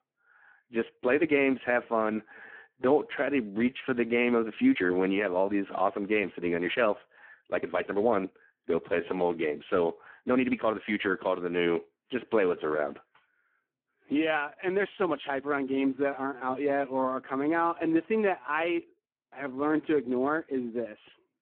just play the games have fun don't try to reach for the game of the future when you have all these awesome games sitting on your shelf like advice number one go play some old games so no need to be called to the future or called to the new just play what's around yeah, and there's so much hype around games that aren't out yet or are coming out. And the thing that I have learned to ignore is this,